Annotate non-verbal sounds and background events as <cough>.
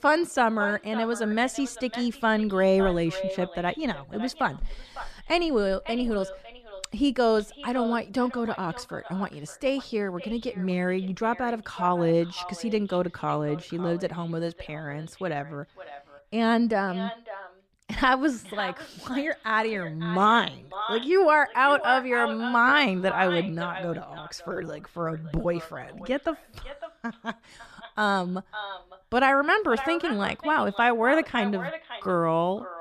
fun summer, and it was a messy, sticky, fun, gray relationship that I, you know, it was fun. Anyway, any hoodles. he goes, I don't want, don't go to Oxford. I want you to stay here. We're gonna get married. You drop out of college because he didn't go to college. He lived at home with his parents, whatever. And um, I was like, why are well, you out of your mind? Like you are out of your mind that I would not go to Oxford like for a boyfriend. Get the f- <laughs> um. But I remember thinking, like, wow, if I were the kind of girl